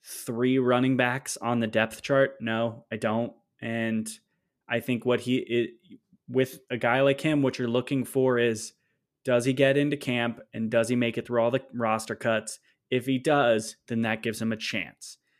three running backs on the depth chart? No, I don't. And I think what he is, with a guy like him what you're looking for is does he get into camp and does he make it through all the roster cuts if he does then that gives him a chance